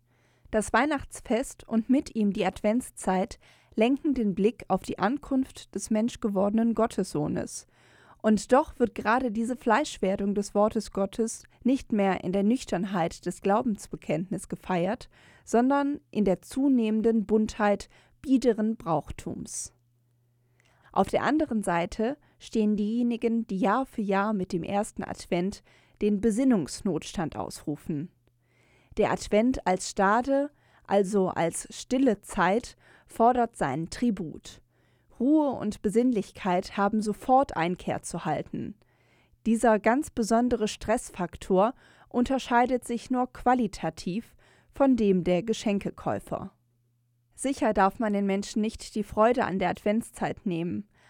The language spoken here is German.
Das Weihnachtsfest und mit ihm die Adventszeit lenken den Blick auf die Ankunft des menschgewordenen Gottessohnes. Und doch wird gerade diese Fleischwerdung des Wortes Gottes nicht mehr in der Nüchternheit des Glaubensbekenntnis gefeiert, sondern in der zunehmenden Buntheit biederen Brauchtums. Auf der anderen Seite stehen diejenigen, die Jahr für Jahr mit dem ersten Advent. Den Besinnungsnotstand ausrufen. Der Advent als Stade, also als stille Zeit, fordert seinen Tribut. Ruhe und Besinnlichkeit haben sofort Einkehr zu halten. Dieser ganz besondere Stressfaktor unterscheidet sich nur qualitativ von dem der Geschenkekäufer. Sicher darf man den Menschen nicht die Freude an der Adventszeit nehmen.